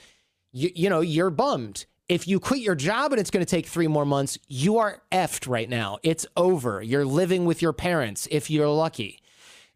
You, you know, you're bummed. If you quit your job and it's going to take three more months, you are effed right now. It's over. You're living with your parents if you're lucky.